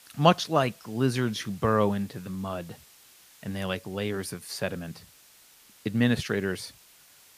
much like lizards who burrow into the mud and they like layers of sediment. Administrators